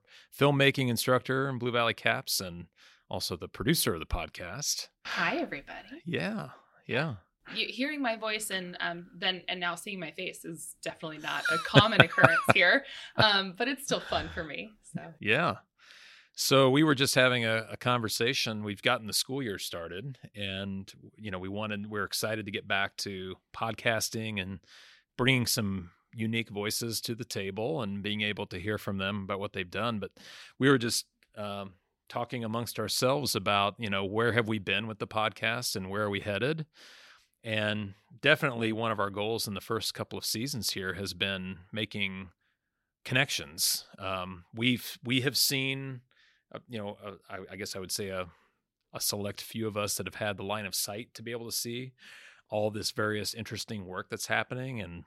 filmmaking instructor in Blue Valley CAPS and also the producer of the podcast. Hi, everybody. Yeah. Yeah hearing my voice and um, then and now seeing my face is definitely not a common occurrence here um, but it's still fun for me So yeah so we were just having a, a conversation we've gotten the school year started and you know we wanted we're excited to get back to podcasting and bringing some unique voices to the table and being able to hear from them about what they've done but we were just um, talking amongst ourselves about you know where have we been with the podcast and where are we headed and definitely, one of our goals in the first couple of seasons here has been making connections. Um, we've we have seen, uh, you know, a, I, I guess I would say a a select few of us that have had the line of sight to be able to see all this various interesting work that's happening and